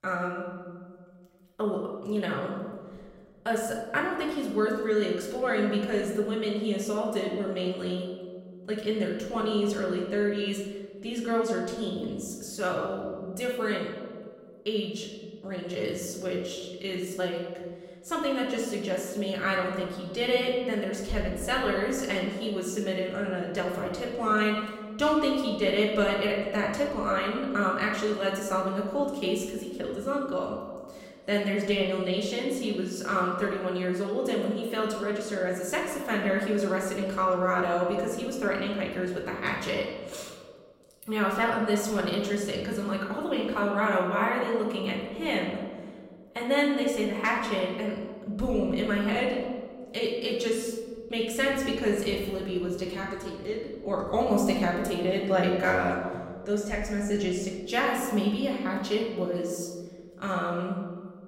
um, a, you know, a, I don't think he's worth really exploring because the women he assaulted were mainly like in their 20s, early 30s. These girls are teens. So different. Age ranges, which is like something that just suggests to me, I don't think he did it. Then there's Kevin Sellers, and he was submitted on a Delphi tip line. Don't think he did it, but it, that tip line um, actually led to solving a cold case because he killed his uncle. Then there's Daniel Nations. He was um, 31 years old, and when he failed to register as a sex offender, he was arrested in Colorado because he was threatening hikers with a hatchet. Now, I found this one interesting because I'm like, all the way in Colorado, why are they looking at him? And then they say the hatchet, and boom, in my head, it, it just makes sense because if Libby was decapitated or almost decapitated, like uh, those text messages suggest, maybe a hatchet was um,